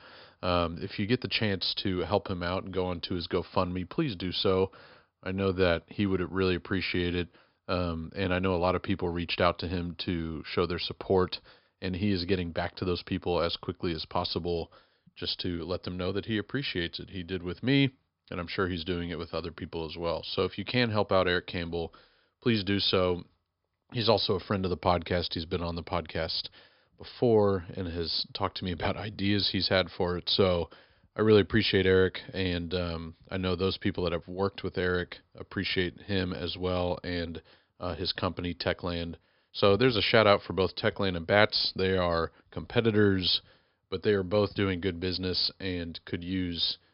um, if you get the chance to help him out and go on to his GoFundMe, please do so. I know that he would really appreciate it. Um, and I know a lot of people reached out to him to show their support, and he is getting back to those people as quickly as possible, just to let them know that he appreciates it. He did with me, and I'm sure he's doing it with other people as well. So if you can help out Eric Campbell, please do so. He's also a friend of the podcast. He's been on the podcast before and has talked to me about ideas he's had for it. So I really appreciate Eric, and um, I know those people that have worked with Eric appreciate him as well, and. Uh, his company techland so there's a shout out for both techland and bats they are competitors but they are both doing good business and could use